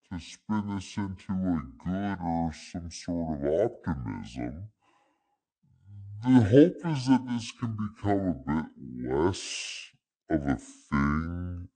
to spin this into a good or some sort of optimism, the hope is that this can become a bit less of a thing